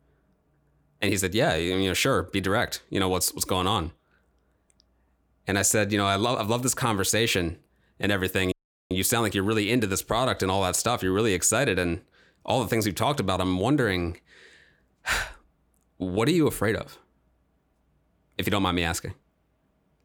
And he said, Yeah, you know, sure, be direct. You know, what's what's going on? And I said, you know, I love I love this conversation and everything. And you sound like you're really into this product and all that stuff. You're really excited, and all the things we've talked about. I'm wondering, what are you afraid of? If you don't mind me asking.